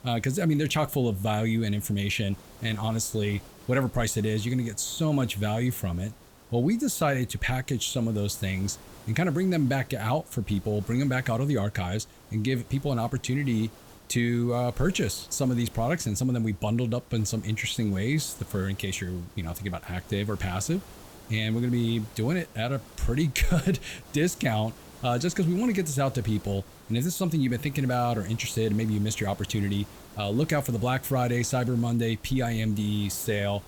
because uh, I mean, they're chock full of value and information. And honestly, whatever price it is, you're going to get so much value from it. Well, we decided to package some of those things and kind of bring them back out for people, bring them back out of the archives and give people an opportunity to uh, purchase some of these products. And some of them we bundled up in some interesting ways for in case you're you know, thinking about active or passive. And we're going to be doing it at a pretty good discount uh, just because we want to get this out to people. And if this is something you've been thinking about or interested, and maybe you missed your opportunity, uh, look out for the Black Friday, Cyber Monday PIMD sale,